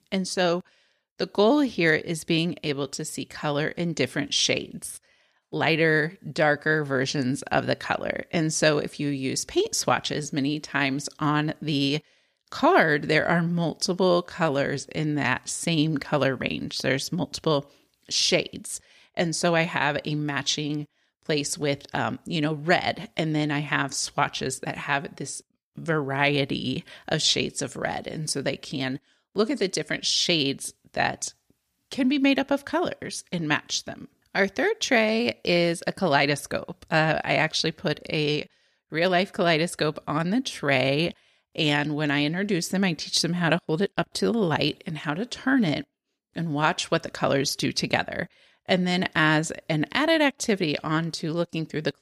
And so the goal here is being able to see color in different shades, lighter, darker versions of the color. And so if you use paint swatches many times on the card, there are multiple colors in that same color range. There's multiple shades. And so I have a matching place with, um, you know, red. And then I have swatches that have this variety of shades of red and so they can look at the different shades that can be made up of colors and match them. Our third tray is a kaleidoscope. Uh, I actually put a real life kaleidoscope on the tray and when I introduce them I teach them how to hold it up to the light and how to turn it and watch what the colors do together. And then as an added activity onto looking through the